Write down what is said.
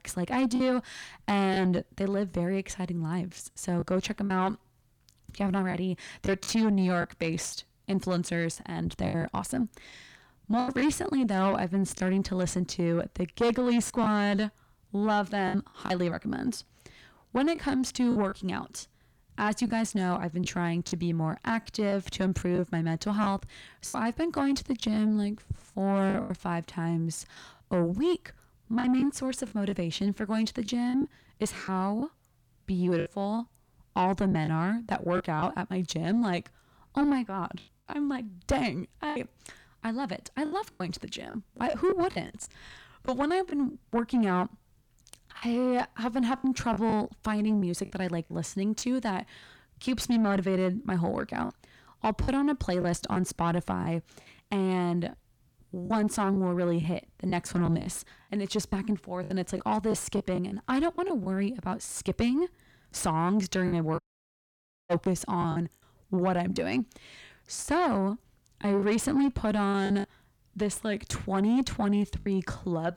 like I do, and they live very exciting lives. So go check them out if you haven't already. They're two New York based. Influencers and they're awesome. More recently, though, I've been starting to listen to the Giggly Squad. Love them, highly recommend. When it comes to working out, as you guys know, I've been trying to be more active to improve my mental health. So I've been going to the gym like four or five times a week. My main source of motivation for going to the gym is how beautiful all the men are that work out at my gym. Like, oh my God. I'm like, dang, I I love it. I love going to the gym. Why who wouldn't? But when I've been working out, I have been having trouble finding music that I like listening to that keeps me motivated my whole workout. I'll put on a playlist on Spotify and one song will really hit, the next one will miss. And it's just back and forth and it's like all this skipping. And I don't want to worry about skipping songs during my workout. focus on what I'm doing. So, I recently put on this like 2023 club